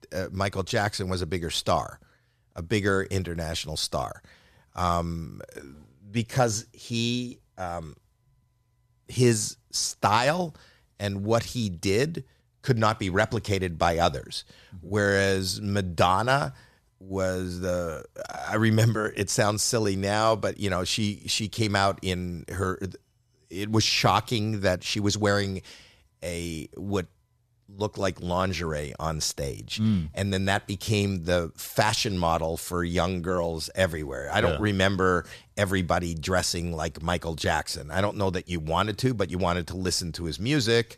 uh, Michael Jackson was a bigger star, a bigger international star, um, because he, um, his style and what he did, could not be replicated by others. Mm-hmm. Whereas Madonna was the—I uh, remember it sounds silly now, but you know she she came out in her. It was shocking that she was wearing a what. Look like lingerie on stage. Mm. And then that became the fashion model for young girls everywhere. I yeah. don't remember everybody dressing like Michael Jackson. I don't know that you wanted to, but you wanted to listen to his music